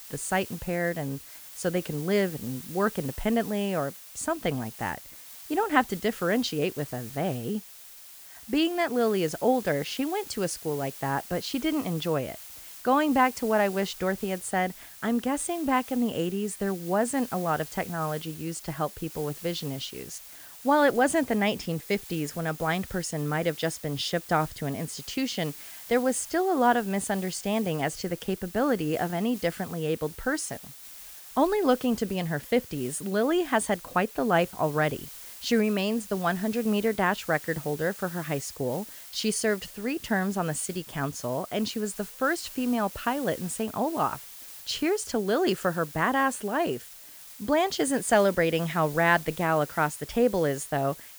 the sight impaired and so they can live and work independently, or something like that. You don't have to differentiate with a they. Being that Lily is older, she went to a school like that, but she didn't enjoy it. Going back to what I wish Dorothy had said, I'm guessing back in the 80s there wasn't a lot of technology used to help people with vision issues. While it wasn't the 1950s when a blind person might have just been shipped off to an institution, there was still a lot of misunderstanding as to the capability of any differently abled person. Only looking to be in her 50s, Lily has had quite the life already. She remains the 100 meter dash record holder for her high school, she served three terms on the city council, and she was the first female pilot in St. Olaf. Cheers to Lily for her badass life! Blanche isn't celebrating how rad the gal across the table is, though.